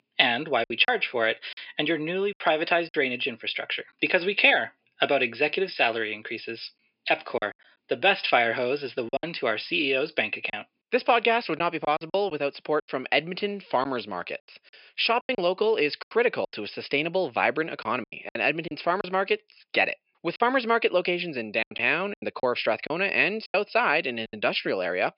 and why we charge for it, and your newly privatized drainage infrastructure. because we care about executive salary increases. epcor, the best fire hose is the one to our ceo's bank account. this podcast would not be possible without support from edmonton farmers markets. shopping local is critical to a sustainable, vibrant economy, and edmonton's farmers markets get it. with farmers market locations in downtown, in the core of strathcona, and southside, in an industrial area,